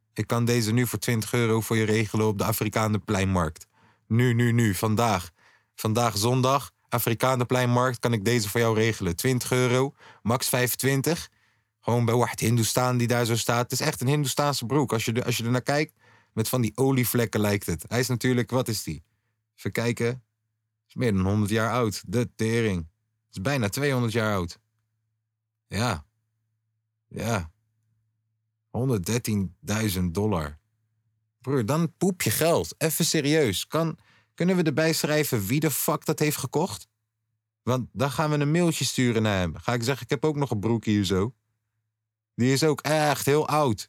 Ik kan deze nu voor 20 euro voor je regelen op de Afrikaanse Pleinmarkt. Nu, nu, nu, vandaag. Vandaag zondag. Afrikaanse pleinmarkt, kan ik deze voor jou regelen? 20 euro, max 25. Gewoon bij het Hindoestaan, die daar zo staat. Het is echt een Hindoestaanse broek. Als je, er, als je er naar kijkt, met van die olievlekken lijkt het. Hij is natuurlijk, wat is die? Even kijken. is meer dan 100 jaar oud. De tering. is bijna 200 jaar oud. Ja. Ja. 113.000 dollar. Broer, dan poep je geld. Even serieus. Kan. Kunnen we erbij schrijven wie de fuck dat heeft gekocht? Want dan gaan we een mailtje sturen naar hem. Ga ik zeggen: Ik heb ook nog een broek hier zo. Die is ook echt heel oud.